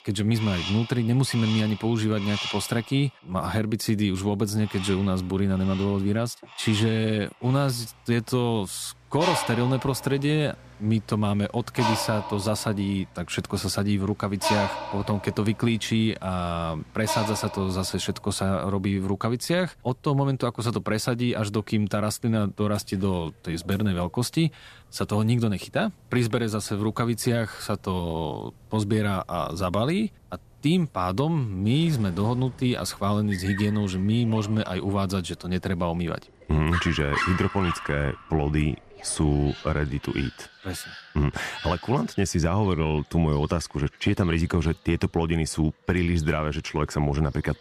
Keďže my sme aj vnútri, nemusíme my ani používať nejaké postreky. Má herbicídy už vôbec nie, keďže u nás burina nemá dôvod vyrasť. Čiže u nás je to skoro sterilné prostredie my to máme odkedy sa to zasadí, tak všetko sa sadí v rukaviciach, potom keď to vyklíči a presádza sa to, zase všetko sa robí v rukaviciach. Od toho momentu, ako sa to presadí, až do kým tá rastlina dorastie do tej zbernej veľkosti, sa toho nikto nechytá. Pri zbere zase v rukaviciach sa to pozbiera a zabalí a tým pádom my sme dohodnutí a schválení s hygienou, že my môžeme aj uvádzať, že to netreba omývať. Mm, čiže hydroponické plody sú ready to eat. Presne. Mm. Ale kulantne si zahovoril tú moju otázku, že či je tam riziko, že tieto plodiny sú príliš zdravé, že človek sa môže napríklad